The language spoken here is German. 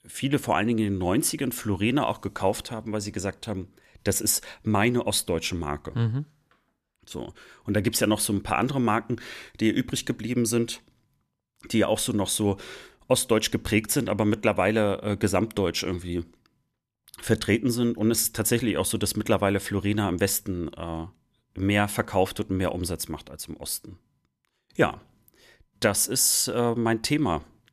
viele, vor allen Dingen in den 90ern, Florena auch gekauft haben, weil sie gesagt haben, das ist meine ostdeutsche Marke. Mhm. So. Und da gibt es ja noch so ein paar andere Marken, die übrig geblieben sind, die ja auch so noch so ostdeutsch geprägt sind, aber mittlerweile äh, gesamtdeutsch irgendwie vertreten sind. Und es ist tatsächlich auch so, dass mittlerweile Florina im Westen äh, mehr verkauft und mehr Umsatz macht als im Osten. Ja, das ist äh, mein Thema.